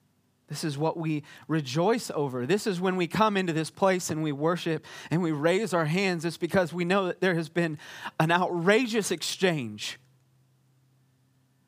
This is what we rejoice over. This is when we come into this place and we worship and we raise our hands, it's because we know that there has been an outrageous exchange.